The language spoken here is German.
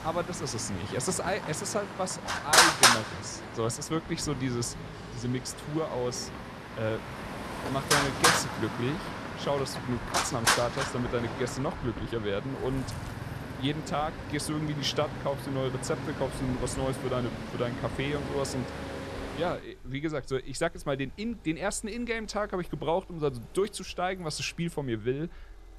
aber das ist es nicht. Es ist, es ist halt was eigeneres. So, es ist wirklich so dieses diese Mixtur aus, äh, mach deine Gäste glücklich, schau, dass du genug Katzen am Start hast, damit deine Gäste noch glücklicher werden. Und jeden Tag gehst du irgendwie in die Stadt, kaufst dir neue Rezepte, kaufst du was Neues für, deine, für deinen Kaffee und sowas und ja, wie gesagt, so ich sag jetzt mal den in den ersten Ingame-Tag habe ich gebraucht, um so durchzusteigen, was das Spiel von mir will.